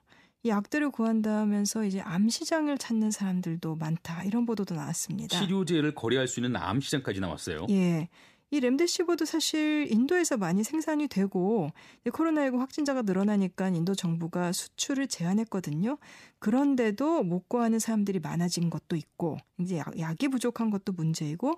이 약들을 구한다 하면서 이제 암시장을 찾는 사람들도 많다. 이런 보도도 나왔습니다. 치료제를 거래할 수 있는 암시장까지 나왔어요. 예. 이름대 시보도 사실 인도에서 많이 생산이 되고 코로나19 확진자가 늘어나니까 인도 정부가 수출을 제한했거든요. 그런데도 못 구하는 사람들이 많아진 것도 있고 이제 약이 부족한 것도 문제이고